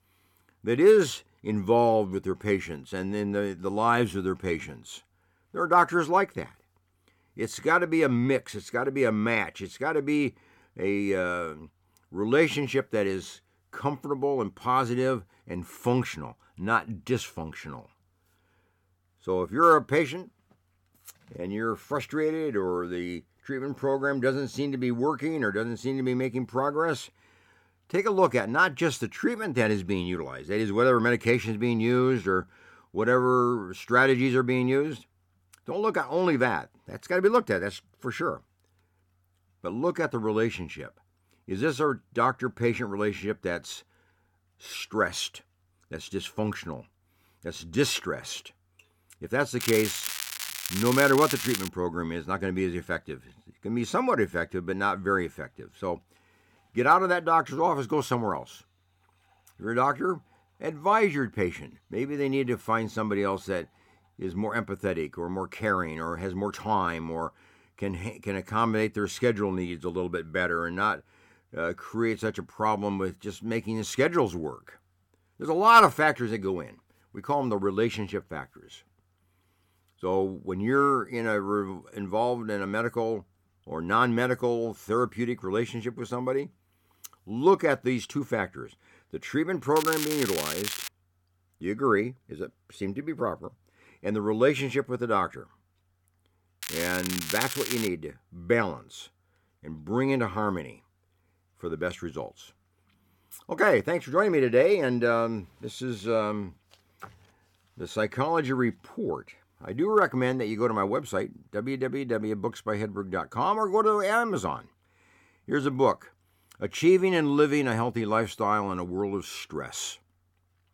that is involved with their patients and in the, the lives of their patients. There are doctors like that. It's got to be a mix. It's got to be a match. It's got to be a uh, relationship that is comfortable and positive and functional, not dysfunctional. So, if you're a patient and you're frustrated or the treatment program doesn't seem to be working or doesn't seem to be making progress, take a look at not just the treatment that is being utilized, that is, whatever medication is being used or whatever strategies are being used. Don't look at only that. That's got to be looked at, that's for sure. But look at the relationship. Is this a doctor patient relationship that's stressed, that's dysfunctional, that's distressed? If that's the case, no matter what the treatment program is, it's not going to be as effective. It can be somewhat effective, but not very effective. So get out of that doctor's office, go somewhere else. If you're a doctor, advise your patient. Maybe they need to find somebody else that is more empathetic or more caring or has more time or can can accommodate their schedule needs a little bit better and not uh, create such a problem with just making the schedules work there's a lot of factors that go in we call them the relationship factors so when you're in a involved in a medical or non-medical therapeutic relationship with somebody look at these two factors the treatment program being utilized you agree is it seem to be proper and the relationship with the doctor. And that's what you need to balance and bring into harmony for the best results. Okay, thanks for joining me today. And um, this is um, the Psychology Report. I do recommend that you go to my website, www.booksbyhedberg.com, or go to Amazon. Here's a book Achieving and Living a Healthy Lifestyle in a World of Stress.